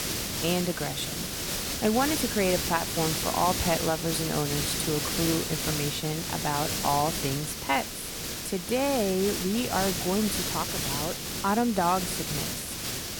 and aggression I wanted to create a platform for all pet lovers and owners to accrue information about all things pets. Today, we are going to talk about autumn dog sickness,